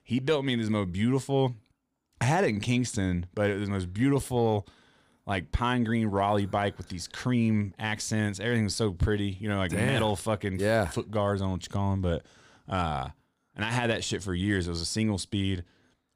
He built me this most beautiful. I had it in Kingston, but it was the most beautiful. Like pine green Raleigh bike with these cream accents, everything was so pretty, you know, like metal fucking yeah. foot guards on what you call them, But uh, and I had that shit for years. It was a single speed.